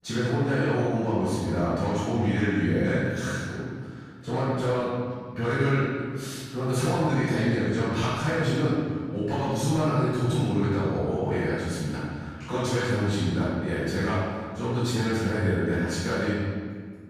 집에서 혼자 영어 공부하고 있습니다. 더 좋은 미래를 위해. 정말 저 별의별 그런 상황들이 다 있네요. 그렇죠? 박하연 씨는 오빠가 무슨 말을 하는지 도통 모르겠다고 예 하셨습니다. 그건 저의 잘못입니다. 예. 제가 좀더 진행을 잘해야 되는데 아직까지